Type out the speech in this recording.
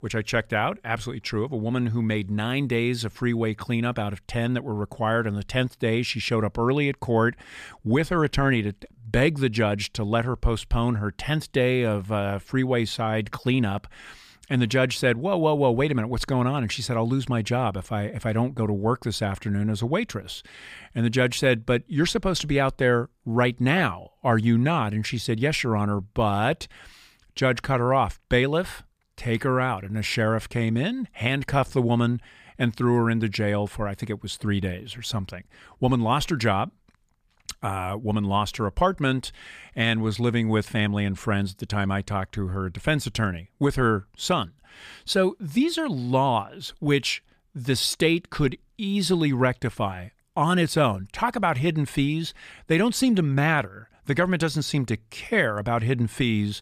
I checked out absolutely true of a woman who made nine days of freeway cleanup out of 10 that were required on the 10th day. She showed up early at court with her attorney to beg the judge to let her postpone her 10th day of uh, freeway side cleanup. And the judge said, Whoa, whoa, whoa, wait a minute, what's going on? And she said, I'll lose my job if I if I don't go to work this afternoon as a waitress. And the judge said, But you're supposed to be out there right now, are you not? And she said, Yes, Your Honor, but judge cut her off. Bailiff, take her out. And a sheriff came in, handcuffed the woman, and threw her into jail for I think it was three days or something. Woman lost her job. A uh, woman lost her apartment and was living with family and friends at the time I talked to her defense attorney with her son. So these are laws which the state could easily rectify on its own. Talk about hidden fees, they don't seem to matter. The Government doesn't seem to care about hidden fees